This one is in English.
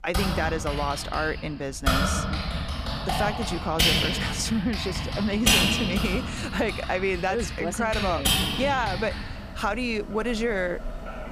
I think that is a lost art in business. Mm-hmm. The fact that you called your first customer is just amazing yeah. to me. Like I mean, that's incredible. Me. Yeah, but how do you? What is your